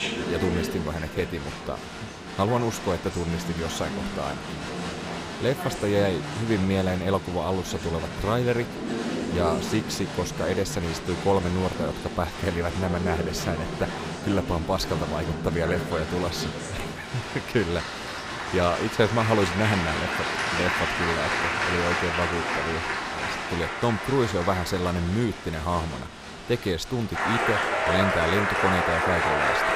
Ja tunnistinko hänet heti, mutta Haluan uskoa, että tunnistin jossain kohtaa ainakin. Leffasta jäi hyvin mieleen elokuva alussa tulevat trailerit, ja siksi, koska edessä istui kolme nuorta, jotka pähkäilivät nämä nähdessään, että kylläpä on paskalta vaikuttavia leffoja tulossa. kyllä. Ja itse asiassa mä haluaisin nähdä nämä leffat, leffat kyllä, että oli oikein vakuuttavia. Sitten tuli, että Tom Cruise on vähän sellainen myyttinen hahmona. Tekee stuntit itse ja lentää lentokoneita ja kaikenlaista.